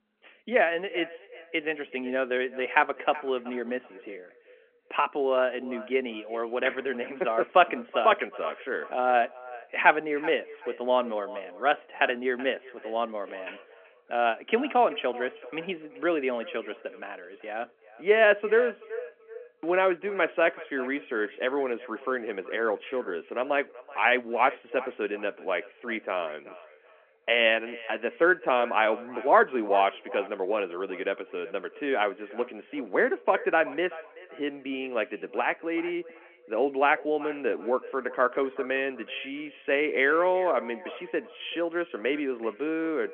yeah and it's it's interesting you know they're, they have a couple of near misses here papua and new guinea or whatever their names are fucking suck fucking suck sure Uh, have a near miss with the lawnmower man rust had a near miss with the lawnmower man Uh, can we call him childress i mean he's really the only childress that matters yeah yeah so there's when I was doing my psychosphere research, everyone is referring to him as Errol Childress. And I'm like, I watched this episode end up like three times. And the third time, I largely watched because number one is a really good episode. Number two, I was just looking to see where the fuck did I miss him being like the, the black lady, the old black woman that worked for the Carcosa man. Did she say Errol? I mean, but she said Childress, or maybe it was Laboo.